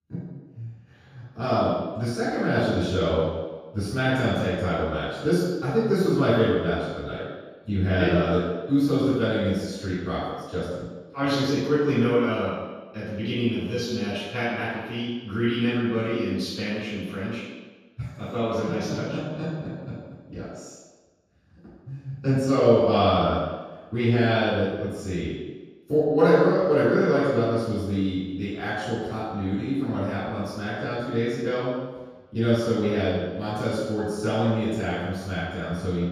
the second match of the show, the SmackDown Tag title match. This I think this was my favorite match of the night. You had uh the Usos defending against the street profits, Justin. I was just gonna say quickly note uh at the beginning of this match, Pat McAfee greeting everybody in Spanish and French. I thought it was a nice touch. yes. And so uh we had let's see for what i what i really liked about this was the the actual continuity from what happened on smackdown 2 days ago you know so we had Montez ford selling the attack from smackdown so he,